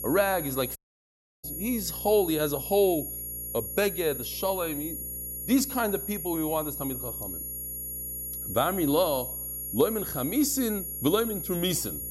A rag is like He's whole, he has a hole, a Beged, a Shalim. He, these kind of people we want this Tamil Chachamim. Vamri Law, Chamisin, Turmisin.